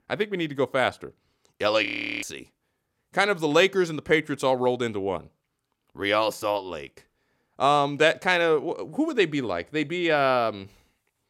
I think we need to go faster. L.A. Galaxy, kind of the Lakers and the Patriots all rolled into one. Real Salt Lake. Um, that kind of, wh- who would they be like? They'd be, um,